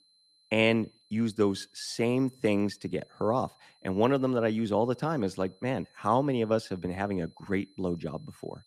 and use those same things to get her off and one of them that i use all the time is like man how many of us have been having a great blow job before